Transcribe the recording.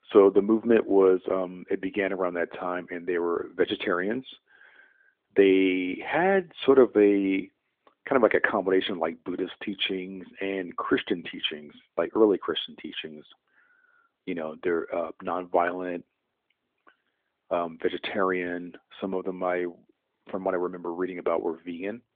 So the movement was um it began around that time and they were vegetarians. They had sort of a Kind of, like, a combination of like Buddhist teachings and Christian teachings, like early Christian teachings. You know, they're uh, nonviolent, um, vegetarian. Some of them, I from what I remember reading about, were vegan,